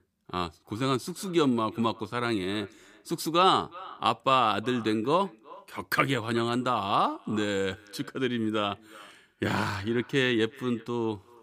아, 고생한 쑥쑥이 엄마 고맙고 사랑해. 쑥쑥아, 아빠 아들 된거 격하게 환영한다. 네, 축하드립니다. 야 이렇게 예쁜